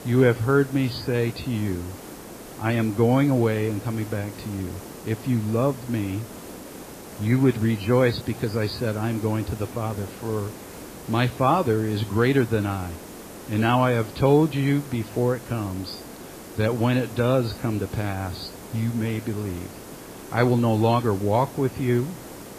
You have heard me say to you, I am going away and coming back to you. If you loved me, you would rejoice because I said, I am going to the Father, for my Father is greater than I. And now I have told you before it comes that when it does come to pass, you may believe. I will no longer walk with you,